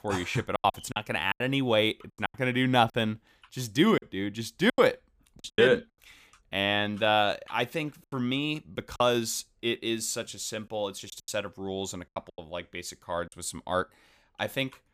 you ship it off. It's not gonna add any weight. It's not gonna do nothing. Just do it, dude. Just do it. But just do didn't. it. And uh, I think for me, because it is such a simple, it's just a set of rules and a couple of like basic cards with some art. I think.